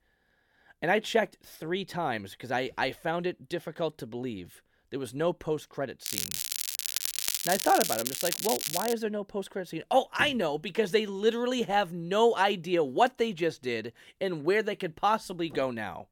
and I checked three times because I I found it difficult to believe there was no post credit scene and i thought about it i'm just like well why is there no post credit scene oh i know because they literally have no idea what they just did and where they could possibly go now